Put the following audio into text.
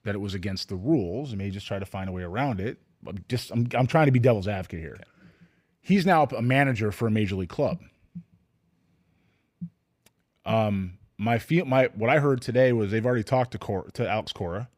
that it was against the rules. He may just try to find a way around it. Just I'm I'm trying to be devil's advocate here. Yeah. He's now a manager for a major league club. Um, my feel my what I heard today was they've already talked to Cor to Alex Cora,